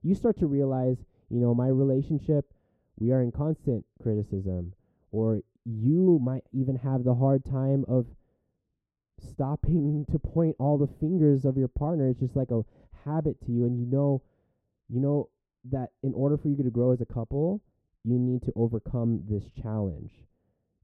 you start to realize, you know, my relationship, we are in constant criticism or you might even have the hard time of stopping to point all the fingers of your partner it's just like a habit to you and you know you know that in order for you to grow as a couple you need to overcome this challenge